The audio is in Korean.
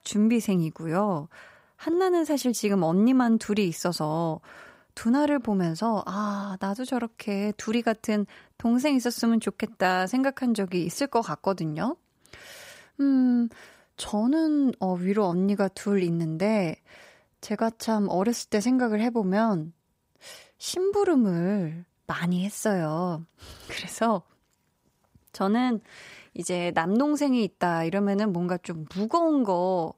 준비생이고요. 한나는 사실 지금 언니만 둘이 있어서, 두나를 보면서, 아, 나도 저렇게 둘이 같은 동생 있었으면 좋겠다 생각한 적이 있을 것 같거든요. 음, 저는, 어, 위로 언니가 둘 있는데, 제가 참 어렸을 때 생각을 해보면, 심부름을 많이 했어요. 그래서, 저는 이제 남동생이 있다, 이러면 은 뭔가 좀 무거운 거,